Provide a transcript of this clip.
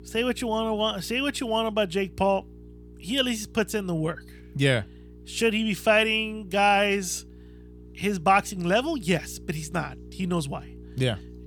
say what you want say what you want about Jake Paul. He at least puts in the work. Yeah. Should he be fighting guys his boxing level? Yes, but he's not. He knows why. Yeah.